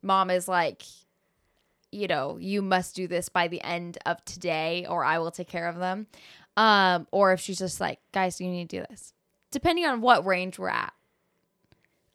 mom is like, you know, you must do this by the end of today or I will take care of them. Um, or if she's just like, guys, you need to do this, depending on what range we're at.